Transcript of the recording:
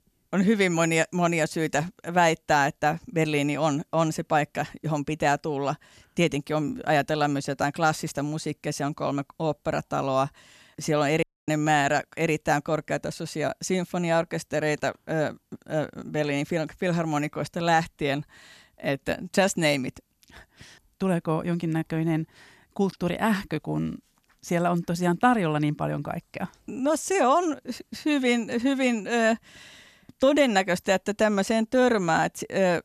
On hyvin monia, monia syitä väittää, että Berliini on, on se paikka, johon pitää tulla. Tietenkin on ajatella myös jotain klassista musiikkia, se on kolme oopperataloa siellä on erinäinen määrä erittäin korkeatasoisia sosia- sinfoniaorkestereita äh, äh, Berliinin filharmonikoista lähtien. Että just name it. Tuleeko jonkinnäköinen kulttuuriähkö, kun siellä on tosiaan tarjolla niin paljon kaikkea? No se on hyvin, hyvin äh, todennäköistä, että tämmöiseen törmää. Et,